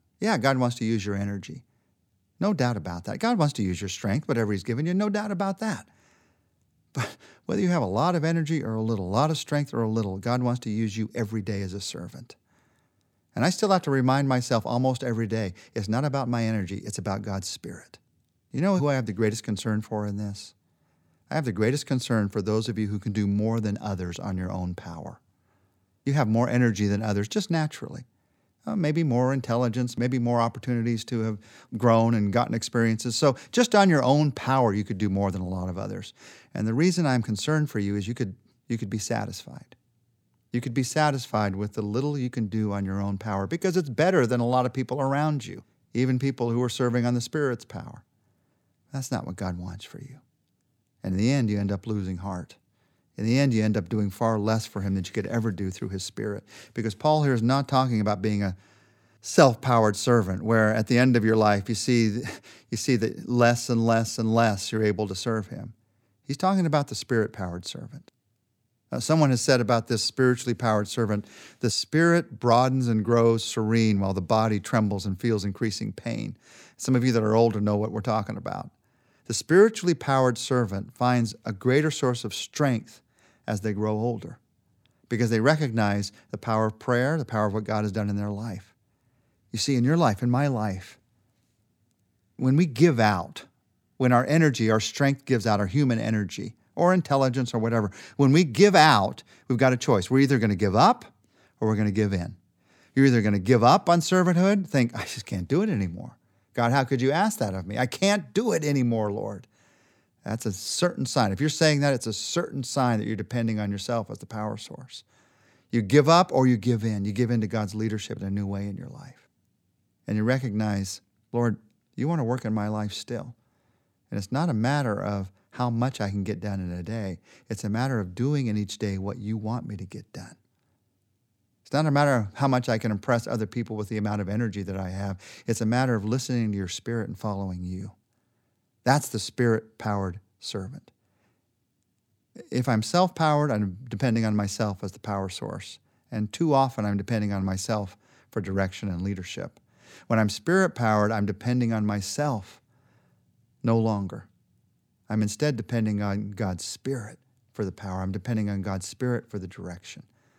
Yeah, God wants to use your energy. No doubt about that. God wants to use your strength, whatever He's given you. No doubt about that. But whether you have a lot of energy or a little, a lot of strength or a little, God wants to use you every day as a servant. And I still have to remind myself almost every day it's not about my energy, it's about God's Spirit. You know who I have the greatest concern for in this? I have the greatest concern for those of you who can do more than others on your own power. You have more energy than others just naturally. Uh, maybe more intelligence, maybe more opportunities to have grown and gotten experiences. So just on your own power, you could do more than a lot of others. And the reason I'm concerned for you is you could, you could be satisfied. You could be satisfied with the little you can do on your own power because it's better than a lot of people around you, even people who are serving on the Spirit's power. That's not what God wants for you. And in the end, you end up losing heart. In the end, you end up doing far less for him than you could ever do through his spirit. Because Paul here is not talking about being a self-powered servant, where at the end of your life you see the, you see that less and less and less you're able to serve him. He's talking about the spirit-powered servant. Someone has said about this spiritually powered servant, the spirit broadens and grows serene while the body trembles and feels increasing pain. Some of you that are older know what we're talking about. The spiritually powered servant finds a greater source of strength as they grow older because they recognize the power of prayer, the power of what God has done in their life. You see, in your life, in my life, when we give out, when our energy, our strength gives out, our human energy, or intelligence or whatever when we give out we've got a choice we're either going to give up or we're going to give in you're either going to give up on servanthood think i just can't do it anymore god how could you ask that of me i can't do it anymore lord that's a certain sign if you're saying that it's a certain sign that you're depending on yourself as the power source you give up or you give in you give in to god's leadership in a new way in your life and you recognize lord you want to work in my life still and it's not a matter of how much I can get done in a day. It's a matter of doing in each day what you want me to get done. It's not a matter of how much I can impress other people with the amount of energy that I have. It's a matter of listening to your spirit and following you. That's the spirit powered servant. If I'm self powered, I'm depending on myself as the power source. And too often I'm depending on myself for direction and leadership. When I'm spirit powered, I'm depending on myself no longer. I'm instead depending on God's spirit for the power. I'm depending on God's spirit for the direction.